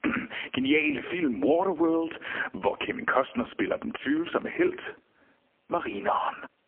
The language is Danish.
geniale film Waterworld, hvor Kevin Costner spiller den tvivlsomme held, Marineren.